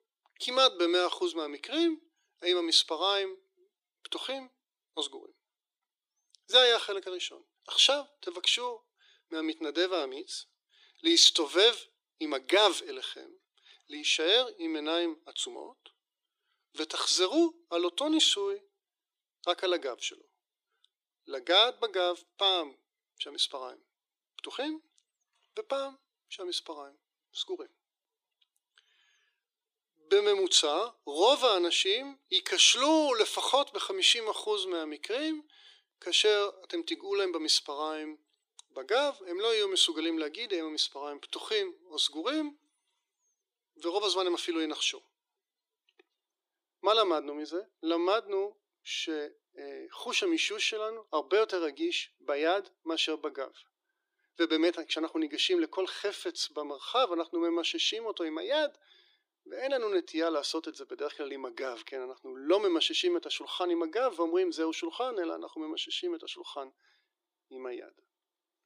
כמעט במאה אחוז מהמקרים האם המספריים פתוחים או סגורים. זה היה החלק הראשון. עכשיו תבקשו מהמתנדב האמיץ להסתובב עם הגב אליכם להישאר עם עיניים עצומות ותחזרו על אותו ניסוי רק על הגב שלו. לגעת בגב פעם שהמספריים פתוחים ופעם שהמספריים סגורים. בממוצע רוב האנשים ייכשלו לפחות ב-50% מהמקרים כאשר אתם תיגעו להם במספריים בגב הם לא יהיו מסוגלים להגיד אם המספריים פתוחים או סגורים ורוב הזמן הם אפילו ינחשו. מה למדנו מזה? למדנו שחוש המישוש שלנו הרבה יותר רגיש ביד מאשר בגב. ובאמת כשאנחנו ניגשים לכל חפץ במרחב אנחנו ממששים אותו עם היד ואין לנו נטייה לעשות את זה בדרך כלל עם הגב, כן? אנחנו לא ממששים את השולחן עם הגב ואומרים זהו שולחן אלא אנחנו ממששים את השולחן עם היד